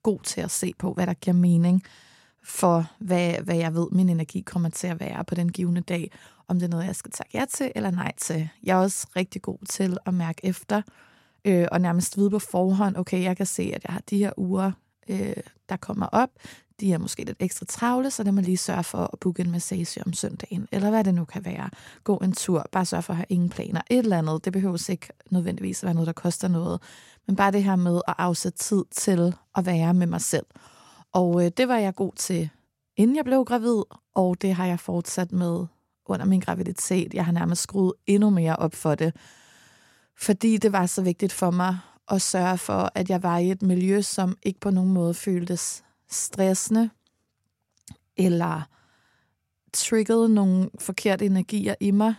god til at se på, hvad der giver mening for, hvad, hvad jeg ved, min energi kommer til at være på den givende dag. Om det er noget, jeg skal tage ja til eller nej til. Jeg er også rigtig god til at mærke efter. Øh, og nærmest vide på forhånd, okay, jeg kan se, at jeg har de her uger, øh, der kommer op, de er måske lidt ekstra travle, så det må lige sørge for at booke en massage om søndagen, eller hvad det nu kan være. Gå en tur, bare sørge for at have ingen planer. Et eller andet, det behøver ikke nødvendigvis at være noget, der koster noget. Men bare det her med at afsætte tid til at være med mig selv. Og øh, det var jeg god til, inden jeg blev gravid, og det har jeg fortsat med under min graviditet. Jeg har nærmest skruet endnu mere op for det. Fordi det var så vigtigt for mig at sørge for, at jeg var i et miljø, som ikke på nogen måde føltes stressende eller triggede nogle forkerte energier i mig.